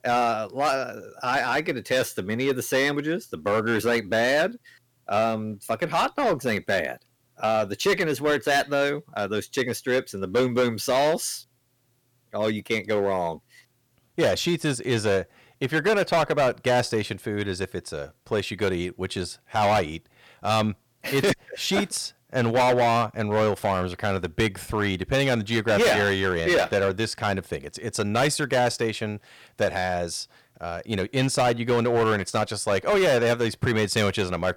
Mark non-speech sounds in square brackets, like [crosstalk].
I, I can attest to many of the sandwiches the burgers ain't bad um, fucking hot dogs ain't bad. Uh the chicken is where it's at though. Uh, those chicken strips and the boom boom sauce. Oh, you can't go wrong. Yeah, sheets is is a if you're gonna talk about gas station food as if it's a place you go to eat, which is how I eat, um it's [laughs] Sheets and Wawa and Royal Farms are kind of the big three, depending on the geographic yeah. area you're in, yeah. that are this kind of thing. It's it's a nicer gas station that has uh, you know, inside you go into order and it's not just like, oh yeah, they have these pre made sandwiches in a